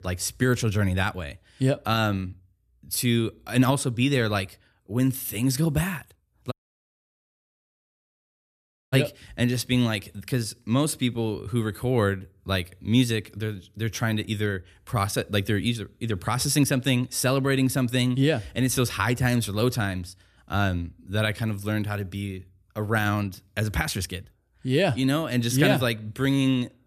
like spiritual journey that way? Yeah. Um, to and also be there like when things go bad, like, yep. and just being like, because most people who record like music, they're they're trying to either process, like, they're either either processing something, celebrating something, yeah. And it's those high times or low times. Um, that I kind of learned how to be around as a pastor's kid yeah you know and just kind yeah. of like bringing